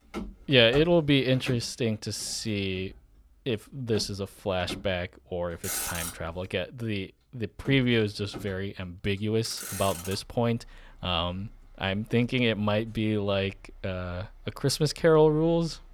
Yeah, it will be interesting to see if this is a flashback or if it's time travel. Like the the preview is just very ambiguous about this point. Um I'm thinking it might be like uh a Christmas Carol rules